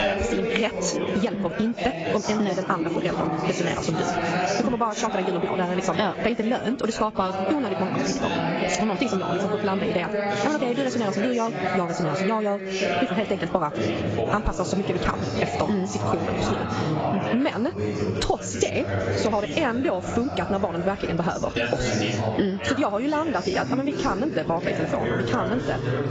sin rätt hjälper mm. inte om inte Nej. den andra föräldern resonerar som du. Du kommer bara tjata dig gul och blå, det är liksom, yeah. det är inte lönt och det skapar onödigt många konflikter. Och någonting som jag har liksom fått landa i det är att, ja men okej, okay, du resonerar som du gör, jag resonerar som jag gör, vi får helt enkelt bara anpassa oss så mycket vi kan efter mm. situationen just nu. Mm. Men, trots det, så har det ändå funkat när barnen verkligen behöver oss. Mm. Så att jag har ju landat i att ja, men vi kan inte prata i telefon och vi kan inte